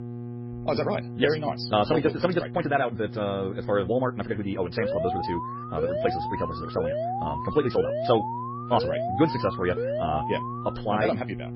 Oh, is that right? Yes. Very nice. Uh, somebody oh, well, just somebody just great. pointed that out that uh, as far as Walmart and I forget who the, oh, and Sam's Club, those were the two uh, that were places, retail places that were selling it. Um, completely sold out. So awesome. That's right. Good success for you. Uh, yeah. Apply. Not that I'm happy about.